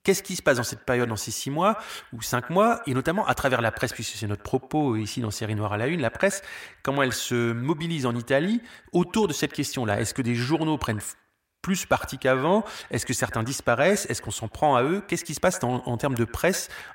Qu'est-ce qui se passe dans cette période, dans ces six mois ou cinq mois, et notamment à travers la presse, puisque c'est notre propos ici dans Série Noire à la Une, la presse, comment elle se mobilise en Italie autour de cette question-là Est-ce que des journaux prennent plus parti qu'avant Est-ce que certains disparaissent Est-ce qu'on s'en prend à eux Qu'est-ce qui se passe en, en termes de presse